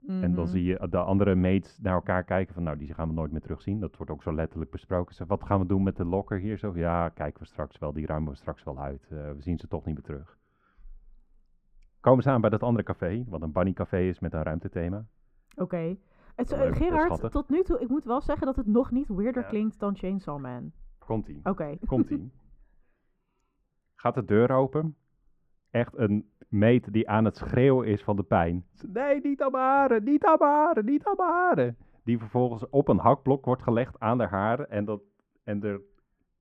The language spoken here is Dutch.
En dan zie je de andere mates naar elkaar kijken: van nou, die gaan we nooit meer terugzien. Dat wordt ook zo letterlijk besproken. Ze wat gaan we doen met de lokker hier? Zo, ja, kijken we straks wel. Die ruimen we straks wel uit. Uh, we zien ze toch niet meer terug. Komen ze aan bij dat andere café, wat een bunnycafé café is met een ruimtethema. Oké. Okay. Uh, Gerard, beschatten. tot nu toe, ik moet wel zeggen dat het nog niet weirder ja. klinkt dan Chainsaw Man. Komt-ie? Okay. komt Gaat de deur open? Echt een meet die aan het schreeuwen is van de pijn. Nee, niet aan baren, niet aan baren, niet aan baren. Die vervolgens op een hakblok wordt gelegd aan de haar en, dat, en de